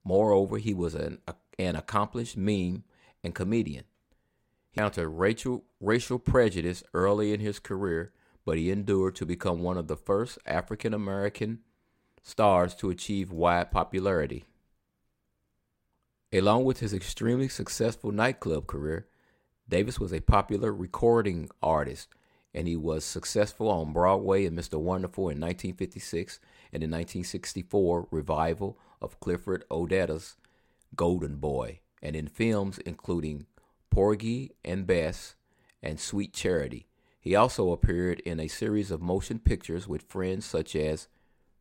Moreover, he was an, an accomplished meme and comedian. He encountered racial, racial prejudice early in his career, but he endured to become one of the first African American stars to achieve wide popularity along with his extremely successful nightclub career davis was a popular recording artist and he was successful on broadway in mr wonderful in 1956 and in 1964 revival of clifford odettas golden boy and in films including porgy and bess and sweet charity he also appeared in a series of motion pictures with friends such as